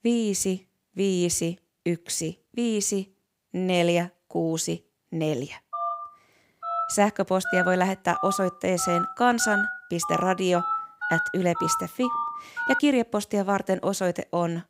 yksi, viisi, neljä, kuusi, neljä. Sähköpostia voi lähettää osoitteeseen kansan.radio.yle.fi ja kirjepostia varten osoite on